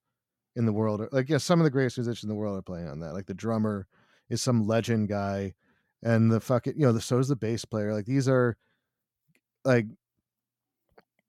in the world like yeah some of the greatest musicians in the world are playing on that. Like the drummer is some legend guy and the fucking you know, the so is the bass player. Like these are like